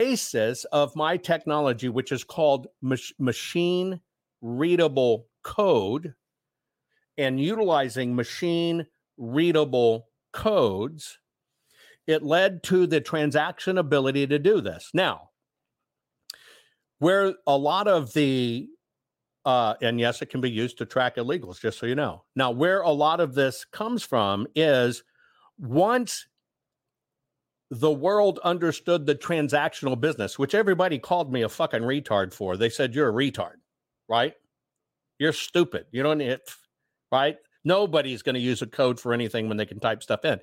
of my technology, which is called mach- machine readable code, and utilizing machine readable codes, it led to the transaction ability to do this. Now, where a lot of the uh, and yes, it can be used to track illegals. Just so you know. Now, where a lot of this comes from is once the world understood the transactional business, which everybody called me a fucking retard for. They said you're a retard, right? You're stupid. You don't need, it, right? Nobody's going to use a code for anything when they can type stuff in.